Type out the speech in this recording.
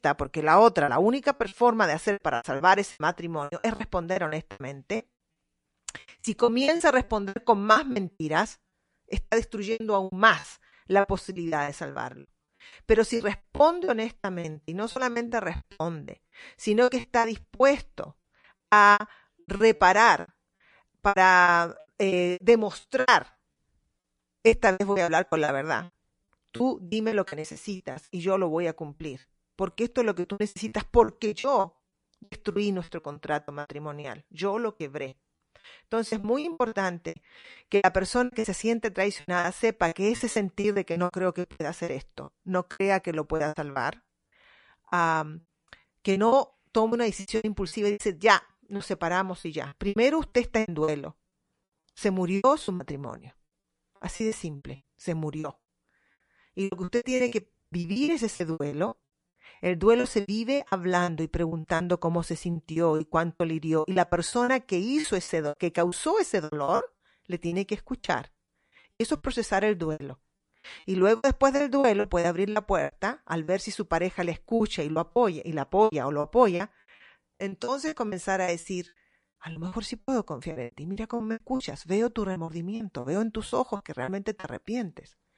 porque la otra, la única forma de hacer para salvar ese matrimonio es responder honestamente. Si comienza a responder con más mentiras, está destruyendo aún más la posibilidad de salvarlo. Pero si responde honestamente, y no solamente responde, sino que está dispuesto a reparar, para eh, demostrar, esta vez voy a hablar con la verdad. Tú dime lo que necesitas y yo lo voy a cumplir, porque esto es lo que tú necesitas, porque yo destruí nuestro contrato matrimonial, yo lo quebré. Entonces es muy importante que la persona que se siente traicionada sepa que ese sentir de que no creo que pueda hacer esto, no crea que lo pueda salvar, um, que no tome una decisión impulsiva y dice, ya nos separamos y ya. Primero usted está en duelo. Se murió su matrimonio. Así de simple, se murió. Y lo que usted tiene que vivir es ese duelo. El duelo se vive hablando y preguntando cómo se sintió y cuánto le hirió. Y la persona que hizo ese, do- que causó ese dolor, le tiene que escuchar. Y eso es procesar el duelo. Y luego después del duelo puede abrir la puerta al ver si su pareja le escucha y lo apoya, y la apoya o lo apoya. Entonces comenzar a decir, a lo mejor sí puedo confiar en ti, mira cómo me escuchas, veo tu remordimiento, veo en tus ojos que realmente te arrepientes.